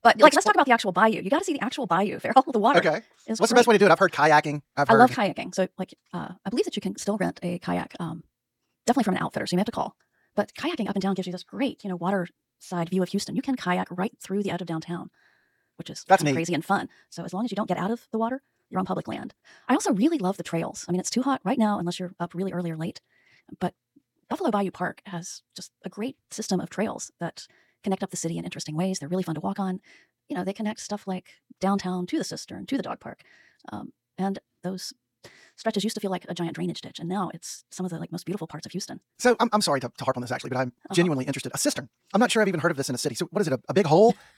But like Expl- let's talk about the actual bayou. You gotta see the actual bayou, Farrell. The water okay is what's great. the best way to do it? I've heard kayaking. I've heard. I love kayaking. So like uh I believe that you can still rent a kayak um definitely from an outfitter. So you may have to call but kayaking up and down gives you this great you know water side view of houston you can kayak right through the edge of downtown which is that's me. crazy and fun so as long as you don't get out of the water you're on public land i also really love the trails i mean it's too hot right now unless you're up really early or late but buffalo bayou park has just a great system of trails that connect up the city in interesting ways. They're really fun to walk on. You know, they connect stuff like downtown to the cistern, to the dog park. Um, and those stretches used to feel like a giant drainage ditch and now it's some of the like most beautiful parts of Houston. So I'm, I'm sorry to, to harp on this actually, but I'm uh-huh. genuinely interested. a cistern. I'm not sure I've even heard of this in a city. So what is it a, a big hole?